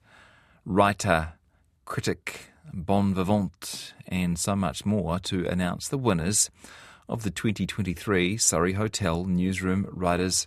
writer, critic, bon vivant, and so much more to announce the winners of the 2023 Surrey Hotel Newsroom Writers'